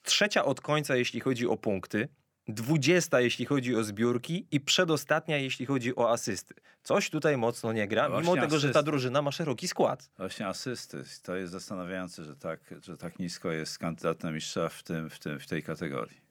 trzecia od końca, jeśli chodzi o punkty, dwudziesta, jeśli chodzi o zbiórki i przedostatnia, jeśli chodzi o asysty. Coś tutaj mocno nie gra, Właśnie mimo asysty. tego, że ta drużyna ma szeroki skład. Właśnie asysty. To jest zastanawiające, że tak, że tak nisko jest kandydat na mistrza w, tym, w, tym, w tej kategorii.